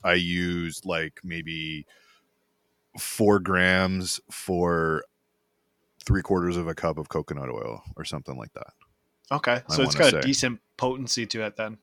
i used like maybe four grams for three quarters of a cup of coconut oil or something like that okay so I it's got say. a decent potency to it then